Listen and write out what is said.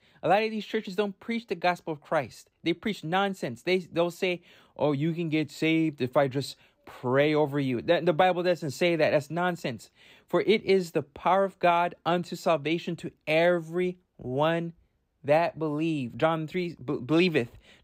A lot of these churches don't preach the gospel of Christ. They preach nonsense. They will say, "Oh, you can get saved if I just pray over you." The, the Bible doesn't say that. That's nonsense. For it is the power of God unto salvation to everyone that believe. John three b- believeth.